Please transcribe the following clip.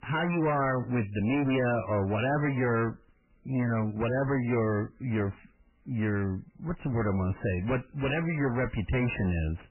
how you are with the media or whatever your, you know, whatever your, your, your, what's the word I want to say? What, whatever your reputation is